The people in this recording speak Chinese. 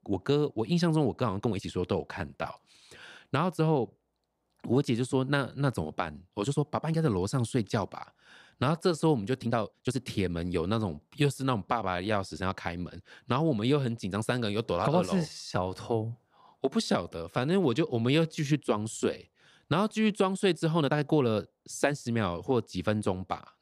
我哥，我印象中我哥好像跟我一起说都有看到。然后之后我姐就说：“那那怎么办？”我就说：“爸爸应该在楼上睡觉吧。”然后这时候我们就听到就是铁门有那种又是那种爸爸的钥匙声要开门，然后我们又很紧张，三个人又躲到阁楼。是小偷？我不晓得，反正我就我们又继续装睡。然后继续装睡之后呢，大概过了三十秒或几分钟吧